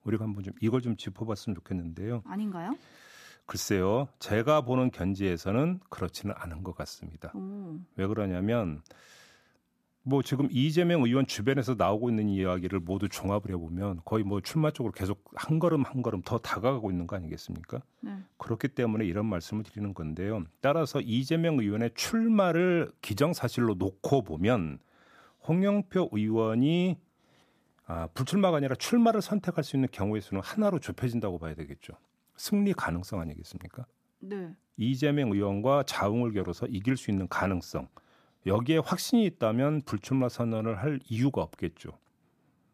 우리가 한번 좀 이걸 좀 짚어봤으면 좋겠는데요. 아닌가요? 글쎄요. 제가 보는 견지에서는 그렇지는 않은 것 같습니다. 오. 왜 그러냐면 뭐 지금 이재명 의원 주변에서 나오고 있는 이야기를 모두 종합을 해보면 거의 뭐 출마 쪽으로 계속 한 걸음 한 걸음 더 다가가고 있는 거 아니겠습니까? 네. 그렇기 때문에 이런 말씀을 드리는 건데요. 따라서 이재명 의원의 출마를 기정 사실로 놓고 보면 홍영표 의원이 아 불출마가 아니라 출마를 선택할 수 있는 경우의 수는 하나로 좁혀진다고 봐야 되겠죠. 승리 가능성 아니겠습니까? 네. 이재명 의원과 자웅을 결어서 이길 수 있는 가능성. 여기에 확신이 있다면 불출마 선언을 할 이유가 없겠죠